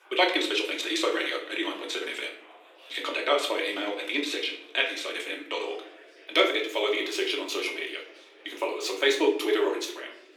We'd like to give special thanks to Eastside Radio 89.7 FM. You can contact us via email at the intersection at eastsidefm.org. And don't forget to follow the intersection on social media. You can follow us on Facebook, Twitter, or Instagram.